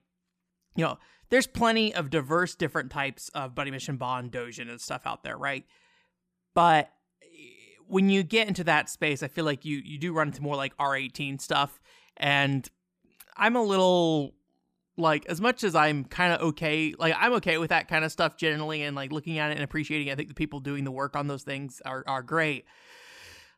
know, there's plenty of diverse different types of buddy mission bond dojin and stuff out there, right? But when you get into that space, I feel like you you do run into more like R18 stuff and I'm a little like as much as I'm kind of okay, like I'm okay with that kind of stuff generally, and like looking at it and appreciating, it, I think the people doing the work on those things are are great.